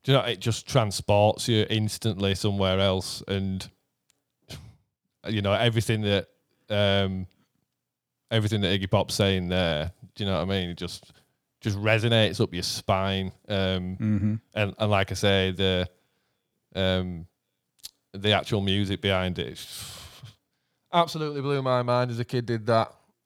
do you know it just transports you instantly somewhere else, and you know everything that um, everything that Iggy Pop's saying there, do you know what I mean? It just just resonates up your spine, um, mm-hmm. and and like I say the um the actual music behind it absolutely blew my mind as a kid did that